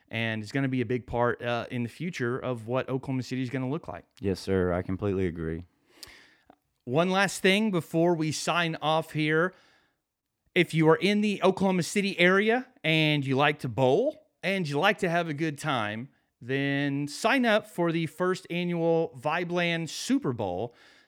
and is going to be a big part uh, in the future of what Oklahoma City is going to look like. Yes sir, I completely agree. One last thing before we sign off here. If you are in the Oklahoma City area and you like to bowl and you like to have a good time, then sign up for the first annual VibeLand Super Bowl.